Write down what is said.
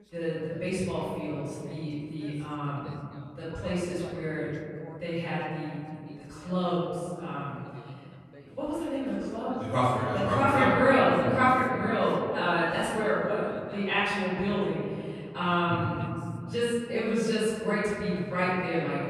the the baseball fields the the um, the places where they had the the clubs Um what was the name of the club the crawford uh, the, the crawford, crawford grill. grill the mm. crawford grill uh that's where what wa- the actual building um mm. just it was just great to be right there like